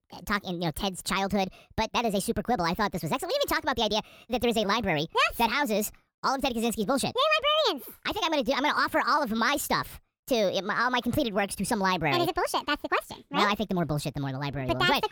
talking, you know, Ted's childhood, but that is a super quibble. I thought this was excellent. We didn't even talk about the idea that there is a library yes. that houses all of Ted Kaczynski's bullshit. Yay, librarians. I think I'm going to do, I'm going to offer all of my stuff. To it, my, all my completed works, to some library, and is it bullshit? That's the question, right? Well, I think the more bullshit, the more the library. But will that's enjoy the it.